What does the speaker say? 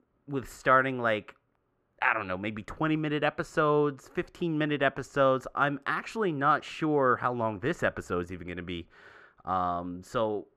with starting like, I don't know, maybe 20 minute episodes, 15 minute episodes. I'm actually not sure how long this episode is even going to be. Um, so,